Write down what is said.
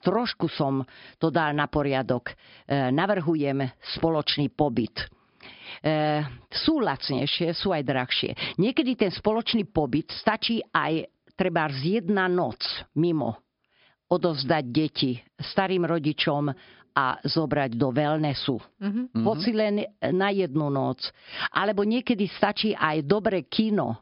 trošku som to dal na poriadok, navrhujem spoločný pobyt. Sú lacnejšie, sú aj drahšie. Niekedy ten spoločný pobyt stačí aj... Treba z jedna noc mimo odovzdať deti starým rodičom a zobrať do wellnessu. Mm-hmm. Poci len na jednu noc. Alebo niekedy stačí aj dobre kino